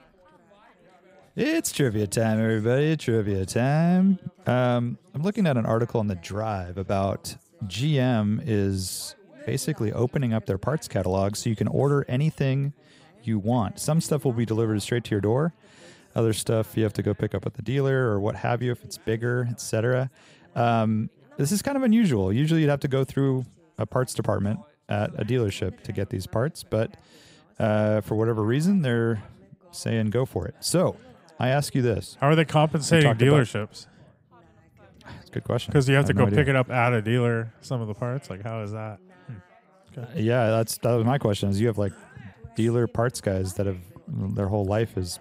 It's trivia time, everybody. Trivia time. Um, I'm looking at an article on the Drive about GM is basically opening up their parts catalog so you can order anything you want. Some stuff will be delivered straight to your door. Other stuff you have to go pick up at the dealer or what have you if it's bigger, etc. Um, this is kind of unusual. Usually, you'd have to go through a parts department at a dealership to get these parts, but uh for whatever reason, they're saying go for it. So, I ask you this: How are they compensating dealerships? It's a good question. Because you have I to have go no pick idea. it up at a dealer. Some of the parts, like how is that? Hmm. Okay. Uh, yeah, that's that was my question. Is you have like dealer parts guys that have well, their whole life is